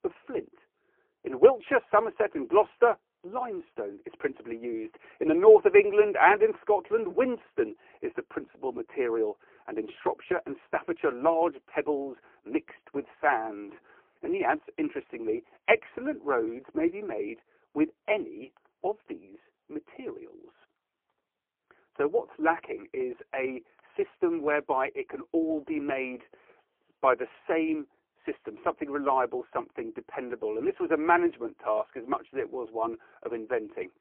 of flint. In Wiltshire, Somerset, and Gloucester, limestone is principally used. In the north of England and in Scotland, Winston is the principal material. And in Shropshire and Staffordshire, large pebbles mixed with sand. And he adds, interestingly, excellent roads may be made with any of these materials. So, what's lacking is a system whereby it can all be made by the same. System, something reliable, something dependable. And this was a management task as much as it was one of inventing.